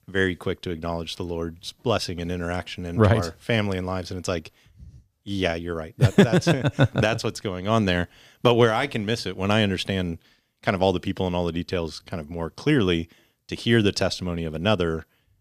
very quick to acknowledge the Lord's blessing and interaction in right. our family and lives, and it's like, yeah, you're right. That, that's, that's what's going on there. But where I can miss it when I understand kind of all the people and all the details kind of more clearly to hear the testimony of another,